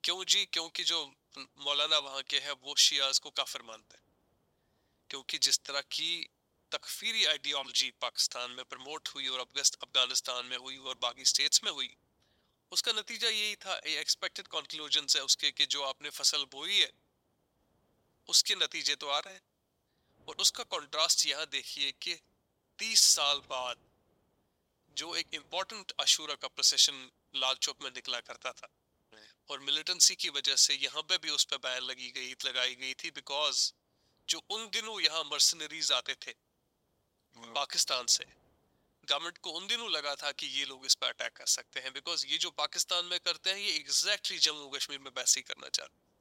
क्यों जी क्योंकि जो मौलाना वहां के हैं, वो शियाज को काफिर मानते हैं। क्योंकि जिस तरह की तकफीरी आइडियोलॉजी पाकिस्तान में प्रमोट हुई और अफगानिस्तान में उसके जो आपने फसल बोई है उसके नतीजे तो आ रहे हैं और उसका कॉन्ट्रास्ट यह देखिए तीस साल बाद जो एक इंपॉर्टेंट आशूरा का प्रोसेशन लाल चौक में निकला करता था और मिलिटेंसी की वजह से यहां पे भी उस पर बैन लगी गई लगाई गई थी बिकॉज जो उन दिनों यहां मर्सनरीज आते थे पाकिस्तान से गवर्नमेंट को उन दिनों लगा था कि ये लोग इस पर अटैक कर सकते हैं बिकॉज ये जो पाकिस्तान में करते हैं ये एग्जैक्टली जम्मू कश्मीर में बैसे ही करना चाहते